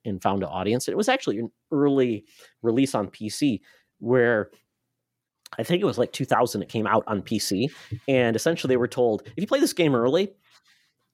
and found an audience, it was actually an early. Release on PC, where I think it was like 2000, it came out on PC. And essentially, they were told if you play this game early,